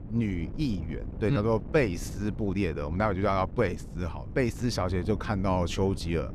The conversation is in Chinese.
女议员，对，叫做贝斯布列的，我们待会就叫她贝斯好了，贝斯小姐就看到丘吉尔